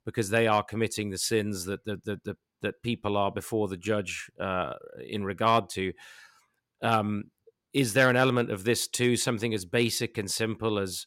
because they are committing the sins that the that that, that that people are before the judge uh in regard to. Um is there an element of this too, something as basic and simple as